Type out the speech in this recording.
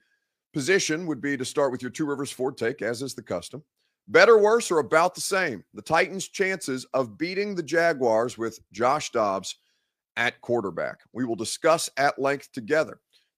position would be to start with your Two Rivers Ford take, as is the custom, better, worse, or about the same. The Titans' chances of beating the Jaguars with Josh Dobbs at quarterback. We will discuss at length together.